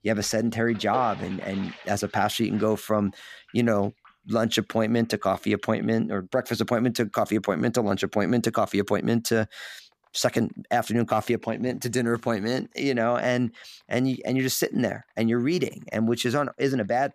you have a sedentary job, and and as a pastor, you can go from, you know, lunch appointment to coffee appointment, or breakfast appointment to coffee appointment to lunch appointment to coffee appointment to second afternoon coffee appointment to dinner appointment. You know, and and you, and you're just sitting there and you're reading, and which is on, isn't a bad